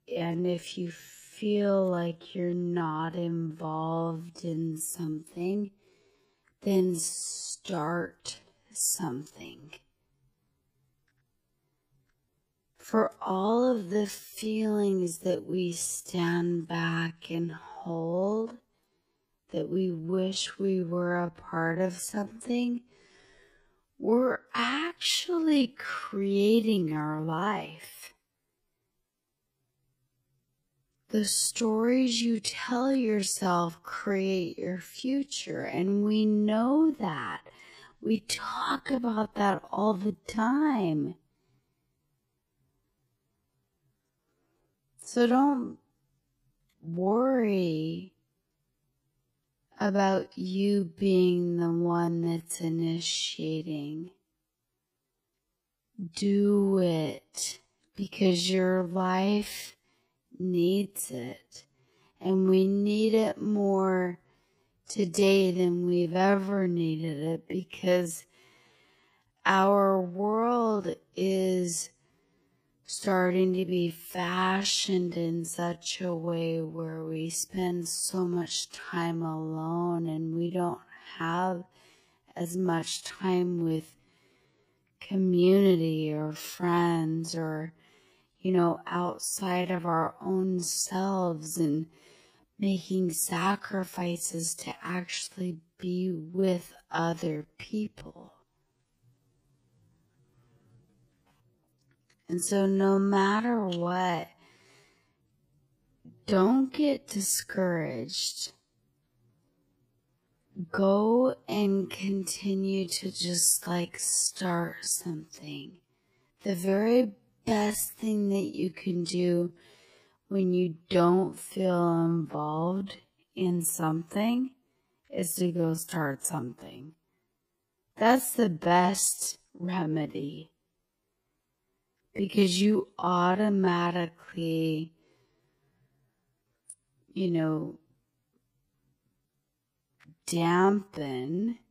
and if you feel like you're not involved in something, then start something. For all of the feelings that we stand back and hold, that we wish we were a part of something. We're actually creating our life. The stories you tell yourself create your future. And we know that. We talk about that all the time. So don't worry about you being the one that's initiating. Do it because your life needs it. And we need it more today than we've ever needed it because our world is starting to be fashioned in such a way where we spend so much time alone and we don't have as much time with community or friends or you know outside of our own selves and making sacrifices to actually be with other people and so no matter what don't get discouraged go and continue to just like start something the very best thing that you can do when you don't feel involved in something is to go start something that's the best remedy because you automatically you know dampen